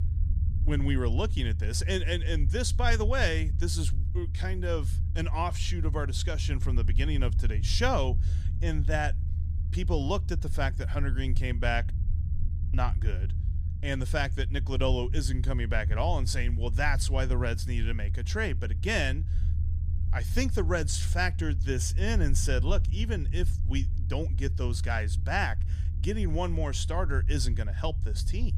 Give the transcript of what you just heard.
when we were looking at this and, and and this by the way, this is kind of an offshoot of our discussion from the beginning of today's show, in that people looked at the fact that Hunter Green came back not good and the fact that Nick Lodolo isn't coming back at all and saying, well, that's why the Reds needed to make a trade. But again, I think the Reds factored this in and said, look, even if we don't get those guys back, getting one more starter isn't going to help this team.